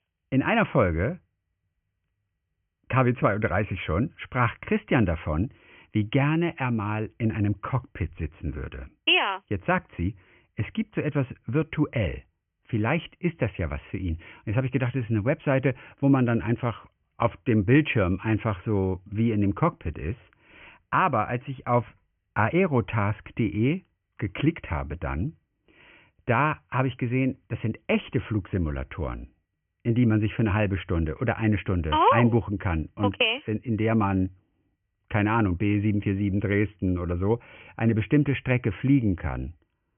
In einer Folge, KW32 schon, sprach Christian davon, wie gerne er mal in einem Cockpit sitzen würde. Ja. Jetzt sagt sie, es gibt so etwas virtuell. Vielleicht ist das ja was für ihn. Und jetzt habe ich gedacht, das ist eine Webseite, wo man dann einfach auf dem Bildschirm einfach so wie in dem Cockpit ist. Aber als ich auf aerotask.de geklickt habe, dann, da habe ich gesehen, das sind echte Flugsimulatoren, in die man sich für eine halbe Stunde oder eine Stunde oh. einbuchen kann und okay. in, in der man, keine Ahnung, B747 Dresden oder so, eine bestimmte Strecke fliegen kann. Mhm.